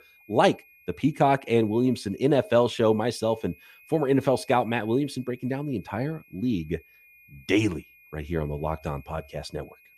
like the Peacock and Williamson NFL show, myself and former NFL scout Matt Williamson breaking down the entire league daily right here on the Locked On Podcast Network.